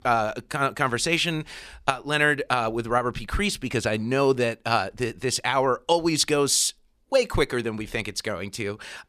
uh, con- conversation, uh, Leonard, uh, with Robert P. Crease, because I know that uh, th- this hour always goes way quicker than we think it's going to. Uh,